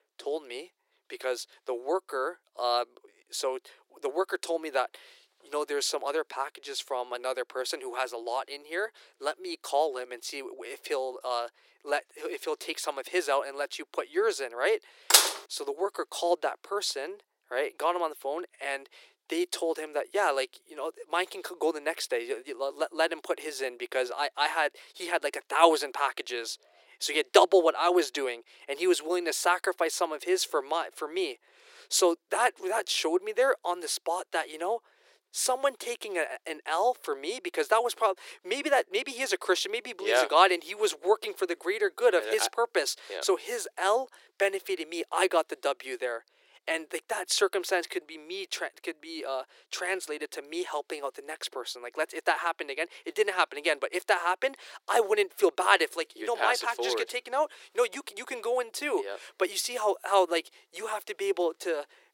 told me, because the worker, uh, so the worker told me that, you know there's some other packages from another person who has a lot in here let me call him and see if he'll uh, let if he'll take some of his out and let you put yours in right so the worker called that person right got him on the phone and they told him that yeah like you know mine can go the next day let, let him put his in because i i had he had like a thousand packages so he had double what i was doing and he was willing to sacrifice some of his for my for me so that that showed me there on the spot that you know Someone taking a, an L for me because that was probably maybe that maybe he is a Christian maybe he believes yeah. in God and he was working for the greater good of I, his I, purpose. Yeah. So his L benefited me. I got the W there, and like that circumstance could be me tra- could be uh, translated to me helping out the next person. Like let's if that happened again, it didn't happen again. But if that happened, I wouldn't feel bad if like you You'd know my packages forward. get taken out. No, you know, you, can, you can go in too. Yeah. But you see how how like you have to be able to